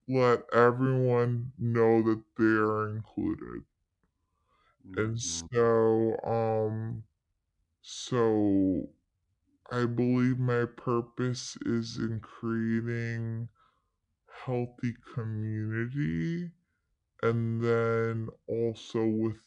let everyone know that they are included. Okay. And so, um, so. I believe my purpose is in creating healthy community and then also